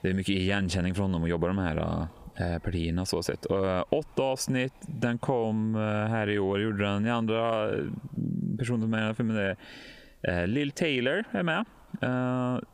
Det är mycket igenkänning från honom att jobba med de här uh, partierna. Så sett. Uh, åtta avsnitt. Den kom uh, här i år, gjorde den. i andra personer som är med i filmen, uh, Lil Taylor är med. Uh,